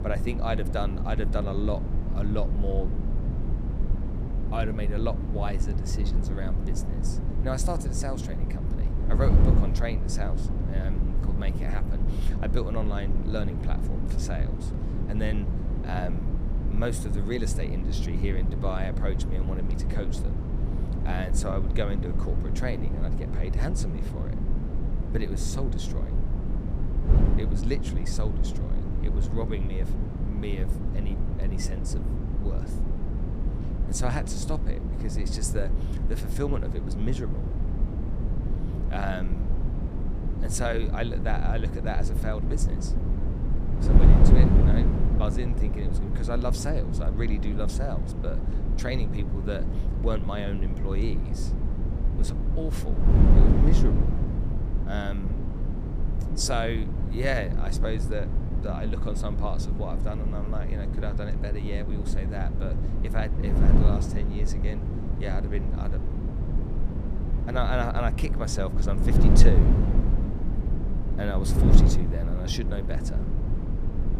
But I think I'd have done I'd have done a lot a lot more. I'd have made a lot wiser decisions around business. You know, I started a sales training company. I wrote a book on training at sales um, called Make It Happen. I built an online learning platform for sales. And then um, most of the real estate industry here in Dubai approached me and wanted me to coach them. And so I would go into a corporate training and I'd get paid handsomely for it. But it was soul destroying. It was literally soul destroying. It was robbing me of me of any any sense of worth, and so I had to stop it because it's just the the fulfilment of it was miserable. Um, and so I look that I look at that as a failed business because so I went into it, you know, buzzing thinking it was good because I love sales. I really do love sales, but training people that weren't my own employees was awful. It was miserable. Mm. Um so yeah i suppose that, that i look on some parts of what i've done and i'm like you know could i have done it better yeah we all say that but if i had if the last 10 years again yeah i'd have been i'd have and i, and I, and I kick myself because i'm 52 and i was 42 then and i should know better.